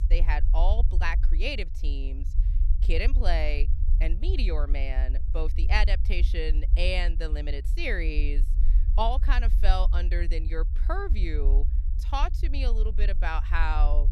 they had all black creative teams. Kid in Play and Meteor Man, both the adaptation and the limited series, all kind of fell under then your purview. Talk to me a little bit about how